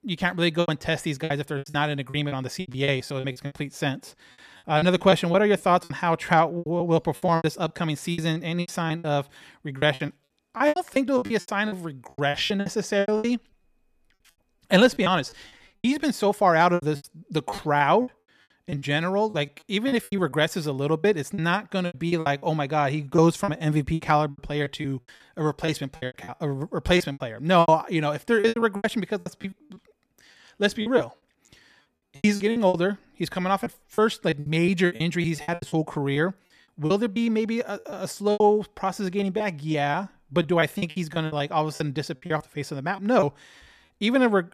you can't really go and test these guys if there's not an agreement on the CBA, so it makes complete sense. Uh, another question What are your thoughts on how Trout w- will perform this upcoming season? Any sign of regression? I don't think there'll be a sign of regression necessarily. And let's be honest, he's been so far out of this the crowd in general. Like even if he regresses a little bit, it's not gonna be like, oh my God, he goes from an MVP caliber player to a replacement player, cal- a re- replacement player. No, you know, if there is a regression, because let's be let's be real. He's getting older, he's coming off at first like major injury he's had his whole career. Will there be maybe a, a slow process of getting back? Yeah. But do I think he's going to like all of a sudden disappear off the face of the map? No. Even a, re-